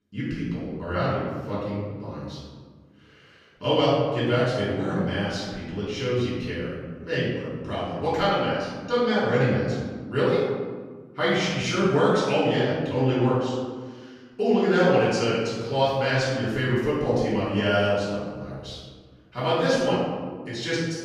you people are out of your fucking minds oh well get vaccinated wear a mask people it shows you care it may work probably what kind of mask doesn't matter any mask really how you, sh- you sure it works oh yeah totally works Oh, look at that one. It's a it's a cloth mask with your favorite football team on it. Yeah, it'll stop the virus. How about this one? It's just,